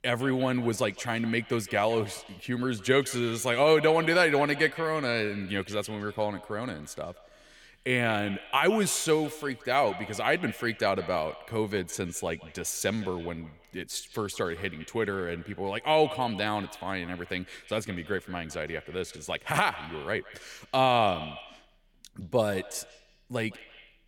everyone was like trying to make those gallows humorous jokes. It's like, oh, don't want to do that. You don't want to get corona, and you know, because that's when we were calling it corona and stuff and i was so freaked out because i'd been freaked out about covid since like december when it first started hitting twitter and people were like oh calm down it's fine and everything so that's gonna be great for my anxiety after this because it's like ha you were right um, but like